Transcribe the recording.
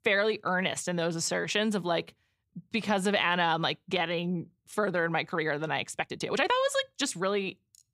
fairly earnest in those assertions of like, because of Anna I'm like getting further in my career than I expected to which I thought was like just really